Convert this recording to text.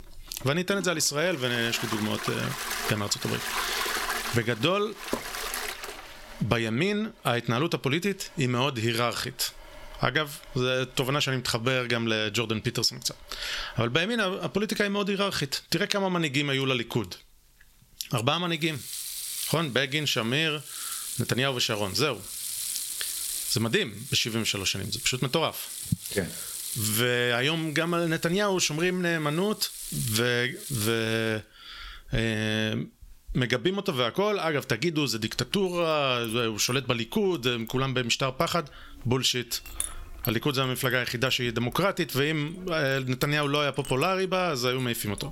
ואני אתן את זה על ישראל ויש לי דוגמאות גם מארצות הברית. בגדול, בימין ההתנהלות הפוליטית היא מאוד היררכית. אגב, זו תובנה שאני מתחבר גם לג'ורדן פיטרסון קצת. אבל בימין הפוליטיקה היא מאוד היררכית. תראה כמה מנהיגים היו לליכוד. ארבעה מנהיגים, נכון? בגין, שמיר, נתניהו ושרון, זהו. זה מדהים ב-73 שנים, זה פשוט מטורף. כן. והיום גם על נתניהו שומרים נאמנות ומגבים ו- אותו והכל. אגב, תגידו, זה דיקטטורה, הוא שולט בליכוד, הם כולם במשטר פחד? בולשיט. הליכוד זה המפלגה היחידה שהיא דמוקרטית, ואם נתניהו לא היה פופולרי בה, אז היו מעיפים אותו.